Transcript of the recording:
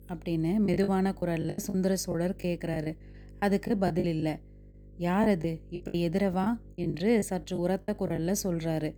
அப்படின்னு மெதுவான குரலில் சுந்தர சோழர் கேட்குறாரு அதுக்கு பதில் இல்லை யார் அது இப்படி எதிரவா என்று சற்று உரத்த குரலில் சொல்கிறாரு